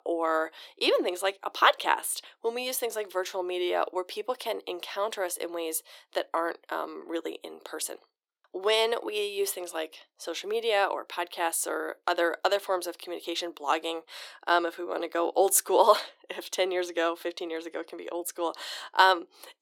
or even things like a podcast, when we use things like virtual media where people can encounter us in ways that aren't um, really in person. When we use things like social media or podcasts or other, other forms of communication, blogging, um, if we want to go old school, if 10 years ago, 15 years ago can be old school, um,